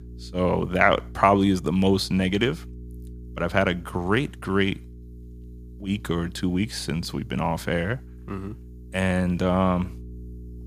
so that probably is the most negative but i've had a great great week or two weeks since we've been off air mm-hmm. and um,